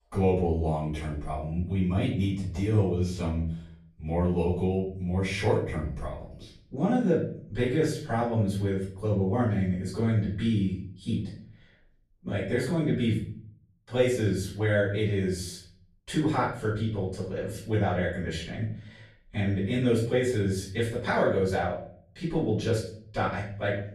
global long-term problem we might need to deal with some more local more short-term problems one of the biggest problems with global warming is going to be heat like there's going to be places where it is too hot for people to live without air conditioning and in those places if the power goes out people will just die like